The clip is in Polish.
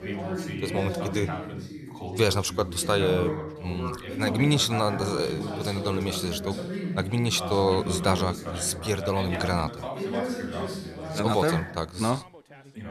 to jest moment, kiedy wiesz, na przykład dostaję. Y, Nagminnie się to na, tutaj na dolnym mieście zresztą, gminie się to zdarza z pierdolonym granatem. Z, granatem? z obotem, tak. No. Z,